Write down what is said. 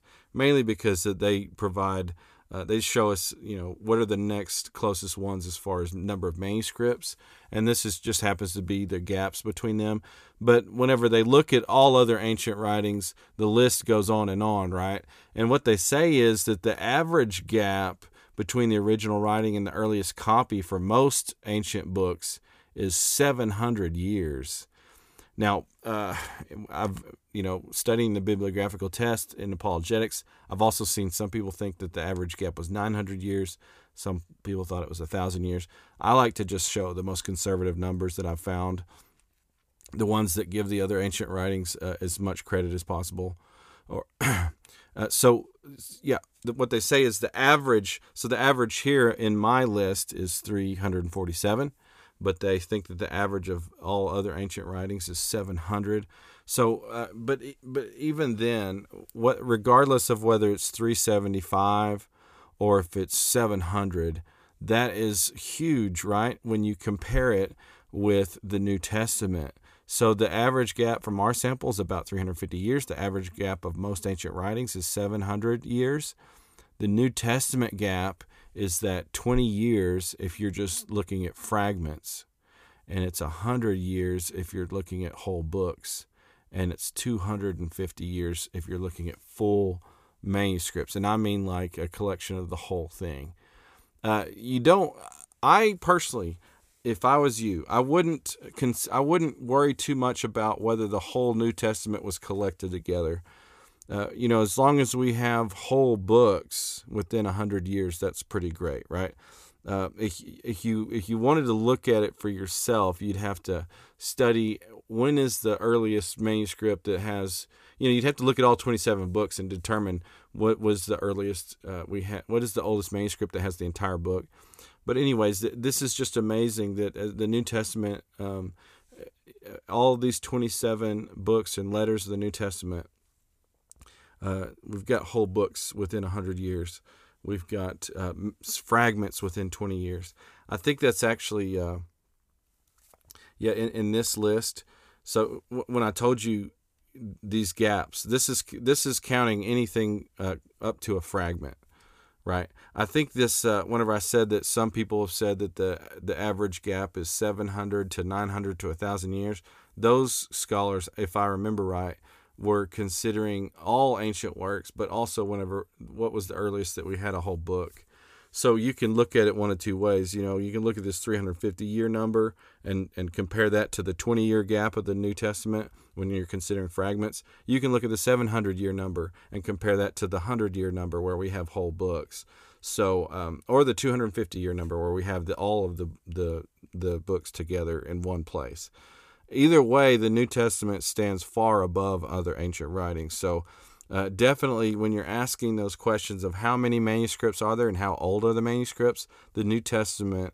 mainly because they provide, uh, they show us you know what are the next closest ones as far as number of manuscripts and this is just happens to be the gaps between them but whenever they look at all other ancient writings the list goes on and on right and what they say is that the average gap between the original writing and the earliest copy for most ancient books is 700 years now uh, I've you know studying the bibliographical test in apologetics, I've also seen some people think that the average gap was 900 years. Some people thought it was a thousand years. I like to just show the most conservative numbers that I've found, the ones that give the other ancient writings uh, as much credit as possible. Or, uh, so yeah, the, what they say is the average so the average here in my list is 347 but they think that the average of all other ancient writings is 700 so uh, but, but even then what regardless of whether it's 375 or if it's 700 that is huge right when you compare it with the new testament so the average gap from our sample is about 350 years the average gap of most ancient writings is 700 years the new testament gap is that 20 years if you're just looking at fragments and it's 100 years if you're looking at whole books and it's 250 years if you're looking at full manuscripts and i mean like a collection of the whole thing uh, you don't i personally if i was you i wouldn't cons- i wouldn't worry too much about whether the whole new testament was collected together uh, you know, as long as we have whole books within 100 years, that's pretty great, right? Uh, if, if, you, if you wanted to look at it for yourself, you'd have to study when is the earliest manuscript that has, you know, you'd have to look at all 27 books and determine what was the earliest uh, we ha- what is the oldest manuscript that has the entire book. But anyways, th- this is just amazing that uh, the New Testament, um, all of these 27 books and letters of the New Testament. Uh, we've got whole books within 100 years. We've got uh, fragments within 20 years. I think that's actually uh, yeah in, in this list. So w- when I told you these gaps, this is this is counting anything uh, up to a fragment, right? I think this uh, whenever I said that some people have said that the the average gap is 700 to 900 to thousand years. Those scholars, if I remember right, we're considering all ancient works, but also whenever what was the earliest that we had a whole book. So you can look at it one of two ways. You know, you can look at this 350 year number and and compare that to the 20 year gap of the New Testament when you're considering fragments. You can look at the 700 year number and compare that to the hundred year number where we have whole books. So um, or the 250 year number where we have the, all of the the the books together in one place. Either way, the New Testament stands far above other ancient writings. So, uh, definitely, when you're asking those questions of how many manuscripts are there and how old are the manuscripts, the New Testament